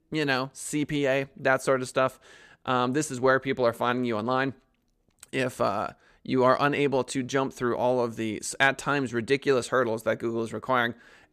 you know, CPA, that sort of stuff, um, this is where people are finding you online. If uh, you are unable to jump through all of the at times ridiculous hurdles that Google is requiring,